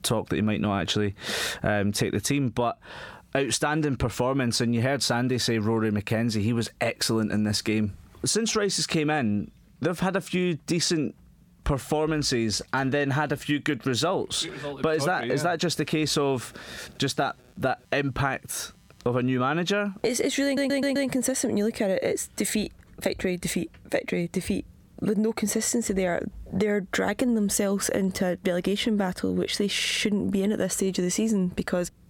talk that he might not actually um, take the team. But outstanding performance. And you heard Sandy say Rory McKenzie. He was excellent in this game. Since Rice's came in, they've had a few decent performances and then had a few good results. Result but is country, that yeah. is that just the case of just that that impact of a new manager? It's it's really inconsistent when you look at it. It's defeat, victory, defeat, victory, defeat. With no consistency there, they're dragging themselves into a delegation battle which they shouldn't be in at this stage of the season because,